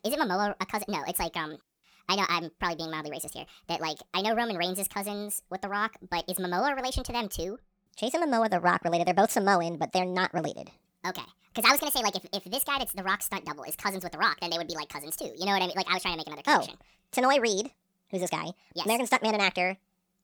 is not Momoa a cousin? No, it's like um. I know I'm probably being mildly racist here. That, like, I know Roman Reigns is cousins with The Rock, but is Momoa a relation to them too? Chase and Momoa The Rock related. They're both Samoan, but they're not related. Okay. Because I was going to say, like, if if this guy that's The Rock stunt double is cousins with The Rock, then they would be, like, cousins too. You know what I mean? Like, I was trying to make another connection. Oh, Tanoi who's this guy? Yes. American stuntman and actor.